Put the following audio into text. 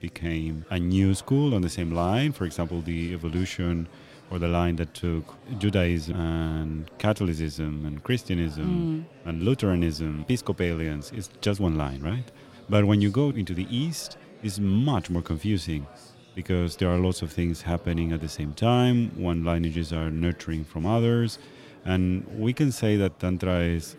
became a new school on the same line for example the evolution or the line that took judaism and catholicism and christianism mm-hmm. and lutheranism episcopalians it's just one line right but when you go into the east it's much more confusing because there are lots of things happening at the same time one lineages are nurturing from others and we can say that tantra is